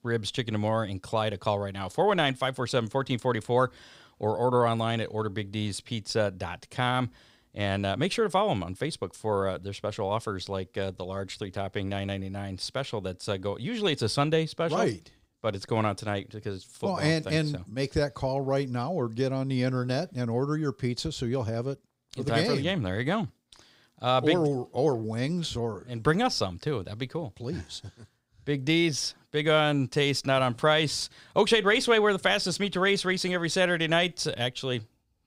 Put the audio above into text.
ribs, chicken, and more, and Clyde a call right now 419-547-1444, or order online at orderbigdspizza.com. and uh, make sure to follow them on Facebook for uh, their special offers like uh, the large three topping nine ninety nine special. That's uh, go usually it's a Sunday special, right. But it's going on tonight because it's football. Well, and thing, and so. make that call right now, or get on the internet and order your pizza so you'll have it. for, the game. for the game. There you go. Uh, big, or, or wings. Or, and bring us some too. That'd be cool. Please. big D's, big on taste, not on price. Oakshade Raceway, we're the fastest meat to race, racing every Saturday night. Actually,